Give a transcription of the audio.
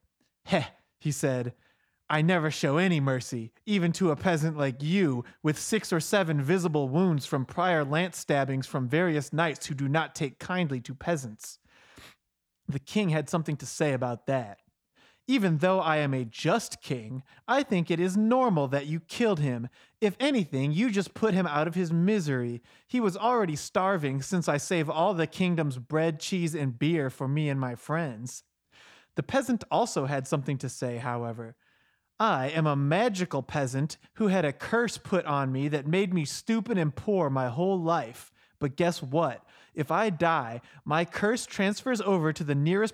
Heh, he said, I never show any mercy, even to a peasant like you, with six or seven visible wounds from prior lance stabbings from various knights who do not take kindly to peasants. The king had something to say about that. Even though I am a just king, I think it is normal that you killed him. If anything, you just put him out of his misery. He was already starving since I save all the kingdom's bread, cheese and beer for me and my friends. The peasant also had something to say, however. I am a magical peasant who had a curse put on me that made me stupid and poor my whole life, but guess what? If I die, my curse transfers over to the